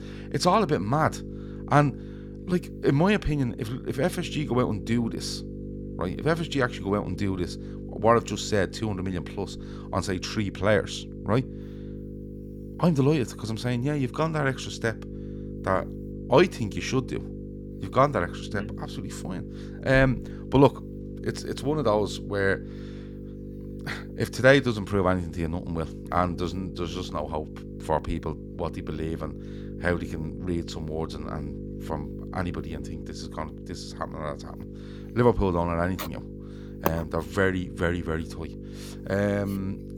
it's all a bit mad. And, like, in my opinion, if, if FSG go out and do this, right, if FSG actually go out and do this, what I've just said, 200 million plus on, say, three players, right, I'm delighted because I'm saying, yeah, you've gone that extra step that. I think you should do. You've gone that extra step. Yeah. Absolutely fine. Um but look, it's it's one of those where if today doesn't prove anything to you, nothing will. And doesn't there's, there's just no hope for people what they believe and how they can read some words and, and from anybody and think this is gonna this is happening or that's happening. Liverpool don't have anything you know. um they're very, very, very tight. Um